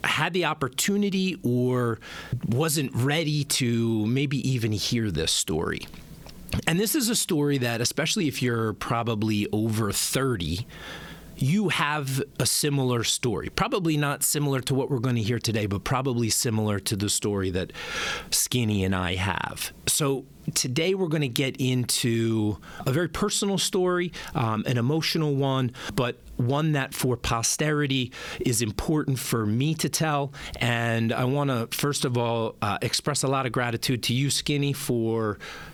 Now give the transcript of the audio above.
had the opportunity or wasn't ready to maybe even hear this story. And this is a story that, especially if you're probably over 30, you have a similar story, probably not similar to what we're going to hear today, but probably similar to the story that Skinny and I have. So, today we're going to get into a very personal story, um, an emotional one, but one that for posterity is important for me to tell. And I want to, first of all, uh, express a lot of gratitude to you, Skinny, for.